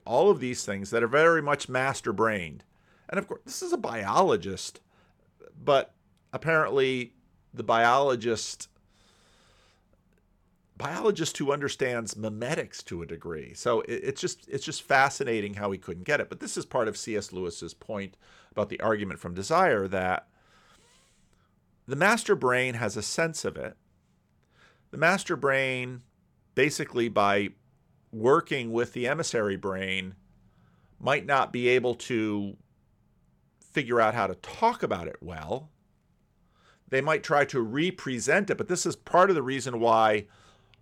all of these things that are very much master-brained, and of course this is a biologist, but apparently the biologist biologist who understands memetics to a degree so it's just it's just fascinating how he couldn't get it but this is part of cs lewis's point about the argument from desire that the master brain has a sense of it the master brain basically by working with the emissary brain might not be able to figure out how to talk about it well they might try to represent it, but this is part of the reason why